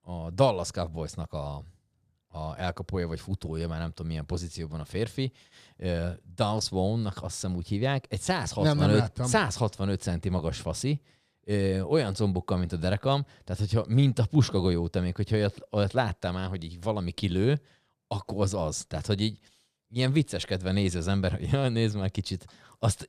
a Dallas Cowboys-nak a, a, elkapója, vagy futója, már nem tudom, milyen pozícióban a férfi, Dallas Vaughn-nak azt hiszem úgy hívják, egy 165, nem, nem 165 centi magas faszi, olyan combokkal, mint a derekam, tehát, hogyha, mint a puskagolyóta, még ha olyat, olyat láttam már, hogy így valami kilő, akkor az az. Tehát, hogy így, ilyen vicceskedve néz az ember, hogy ja, néz már kicsit, azt